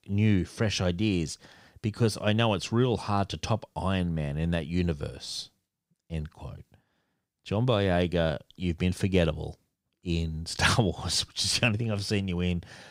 new, fresh ideas because I know it's real hard to top Iron Man in that universe. End quote. John Boyega, you've been forgettable in Star Wars, which is the only thing I've seen you in.